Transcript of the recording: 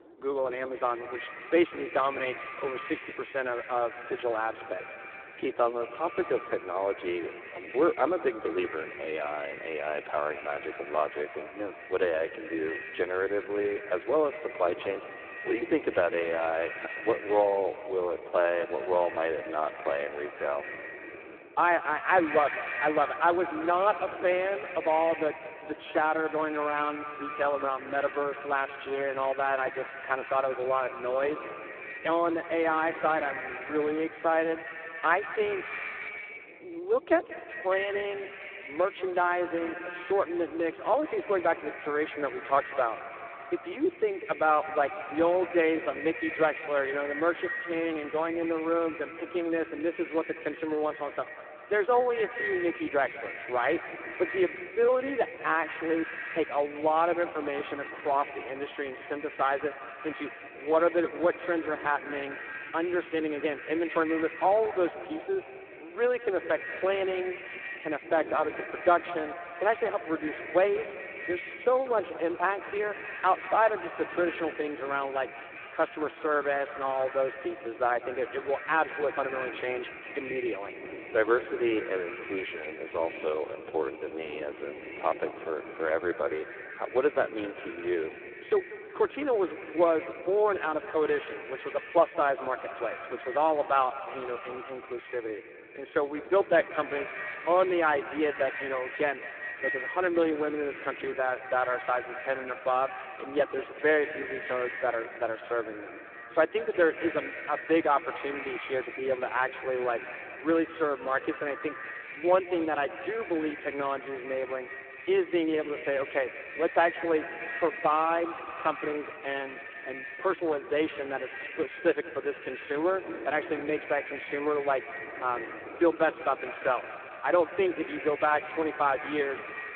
Google, and Amazon, which basically dominate over 60% of, of digital ad spend. Keith, on the topic of technology, um, we're, I'm a big believer in AI and AI powering magic and logic and yeah. what AI can do generatively as well as supply chain. What do you think about AI? What role will it play and what role might it not play in retail? I, I I love it. I love it. I was not a fan of all the the chatter going around retail around metaverse last year and all that. I just kind of thought it was a lot of noise. And on the AI side, I'm really excited. I think look at planning, merchandising, assortment mix, all this things going back to the curation that we talked about. If you think about like the old days of Mickey Drexler, you know the merchant king and going in the rooms and picking this and this is what the consumer wants on stuff there's only a few mickey drexlers right but the ability to actually take a lot of information across the industry and synthesize it into what are the what trends are happening understanding again inventory movement all of those pieces really can affect planning can affect obviously production can actually help reduce waste there's so much impact here outside of just the traditional things around like customer service and all of those pieces that i think it, it will absolutely fundamentally change immediately Diversity and inclusion is also important to me as a topic for for everybody. How, what does that mean to you? So Cortina was was born out of coedition, which was a plus size marketplace, which was all about you know in, inclusivity. And so we built that company on the idea that you know again you know there's 100 million women in this country that, that are sizes 10 and above, and yet there's very few retailers that are that are serving them. So I think that there is a, a big opportunity here to be able to actually like really serve markets and i think one thing that i do believe technology is enabling is being able to say okay let's actually provide companies and and personalization that is specific for this consumer that actually makes that consumer like um, feel best about themselves i don't think if you go back 25 years